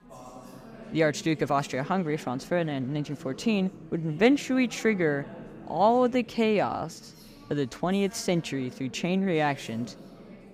the Archduke of Austria Hungary, Franz Ferdinand, in 1914, would eventually trigger all the chaos of the 20th century through chain reactions.